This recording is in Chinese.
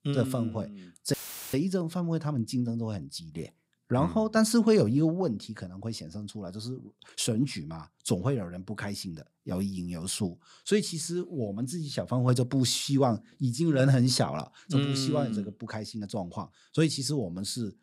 这、嗯、分会，这一种分会他们竞争都会很激烈。然后，但是会有一个问题可能会显现出来，就是选举嘛，总会有人不开心的，有赢有输。所以其实我们自己小方会就不希望，已经人很小了，就不希望有这个不开心的状况。嗯、所以其实我们是